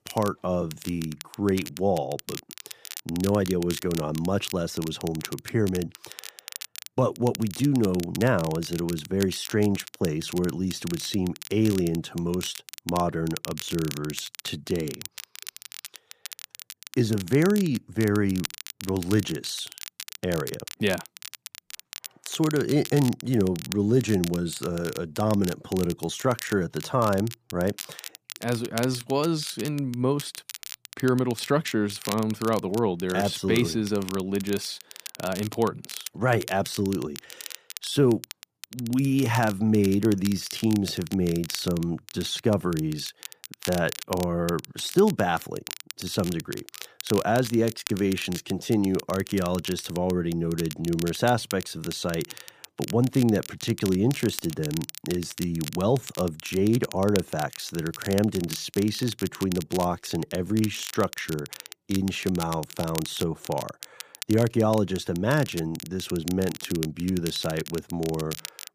part of the great wall, but no idea what was going on, much less it was home to a pyramid. But what we do know now is that it was a very strange place where at least it would seem alien to most modern observers today is a very, very religious area, yeah. Sort of, and you know, religion was a, a dominant political structure at the time, right? As as was in most pyramidal structures found throughout the world, there are absolutely. spaces of religious uh, importance, right? Absolutely. So we have made, or these teams have made, some discoveries that are still baffling to some degree. So as the excavations continue, archaeologists have already noted numerous aspects of the site, but one thing that particularly interested them is the wealth of jade artifacts that are crammed into spaces between the blocks in every structure in Ximal found so far. The archaeologists imagine this was meant to imbue the site with more